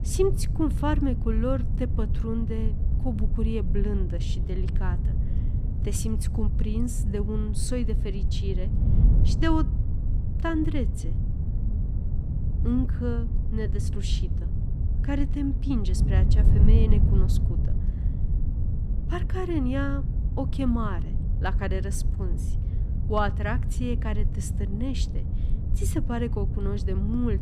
simți cum farmecul lor te pătrunde cu o bucurie blândă și delicată. Te simți cumprins de un soi de fericire și de o tandrețe încă nedeslușită, care te împinge spre acea femeie necunoscută. Parcă are în ea o chemare la care răspunzi, o atracție care te stârnește. Ți se pare că o cunoști de